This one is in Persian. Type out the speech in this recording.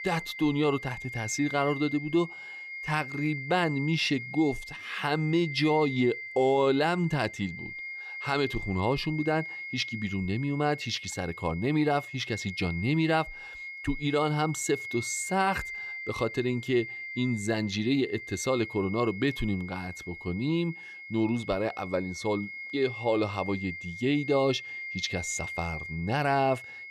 دنیا رو تحت تاثیر قرار داده بود و تقریبا میشه گفت همه جای عالم تعطیل بود همه تو خونه هاشون بودن هیچکی بیرون نمیومد هیچکی سر کار رفت هیچ کسی نمی رفت تو ایران هم سفت و سخت به خاطر اینکه این, این زنجیره اتصال کرونا رو بتونیم قطع بکنیم نوروز برای اولین سال یه حال و هوای دیگه ای داشت هیچکس سفر نرفت